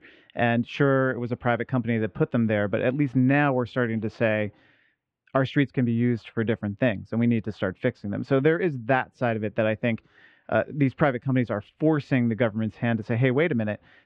And sure it was a private company that put them there, but at least now we're starting to say our streets can be used for different things and we need to start fixing them. So, there is that side of it that I think uh, these private companies are forcing the government's hand to say, hey, wait a minute,